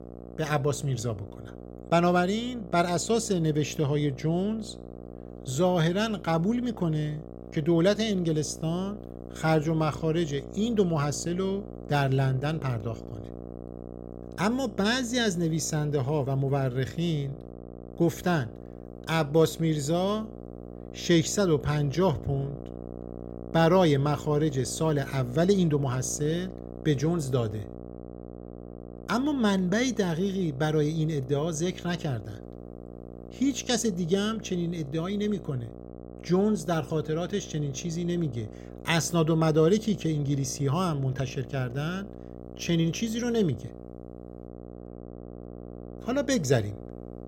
به عباس میرزا بکنم بنابراین بر اساس نوشته های جونز ظاهرا قبول میکنه که دولت انگلستان خرج و مخارج این دو محصل رو در لندن پرداخت کنه اما بعضی از نویسنده ها و مورخین گفتند عباس میرزا 650 پوند برای مخارج سال اول این دو محصل به جونز داده اما منبع دقیقی برای این ادعا ذکر نکردند هیچ کس دیگه هم چنین ادعایی نمیکنه جونز در خاطراتش چنین چیزی نمیگه اسناد و مدارکی که انگلیسی ها هم منتشر کردند چنین چیزی رو نمیگه حالا بگذریم